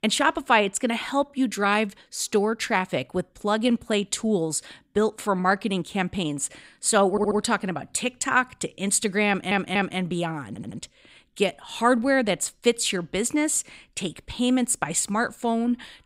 and Shopify, it's gonna help you drive store traffic with plug and play tools built for marketing campaigns. So we're talking about TikTok to Instagram and beyond. Get hardware that fits your business, take payments by smartphone,